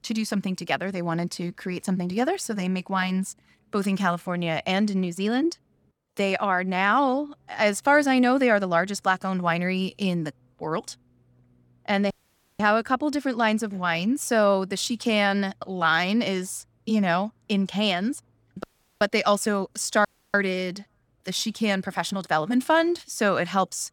to do something together. They wanted to create something together, so they make wines both in California and in New Zealand. They are now, as far as I know, they are the largest black-owned winery in the world, and they have a couple different lines of wines. So the Shecan line is, you know, in cans. But they also started the Shecan Professional Development Fund, so it helps